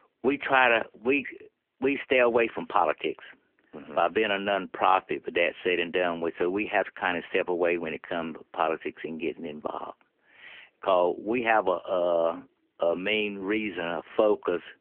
We try to we we stay away from politics. Mm-hmm. By being a non-profit, but that said and done with. So we have to kind of step away when it comes to politics and getting involved. Cause we have a, a a main reason, a focus,